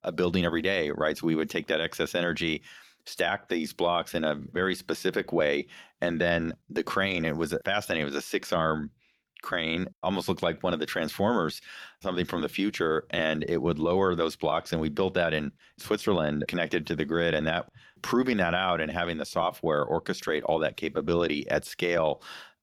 a building every day, right? So we would take that excess energy, stack these blocks in a very specific way. And then the crane, it was fascinating. It was a six arm crane, almost looked like one of the transformers, something from the future. And it would lower those blocks. And we built that in Switzerland, connected to the grid. And that proving that out and having the software orchestrate all that capability at scale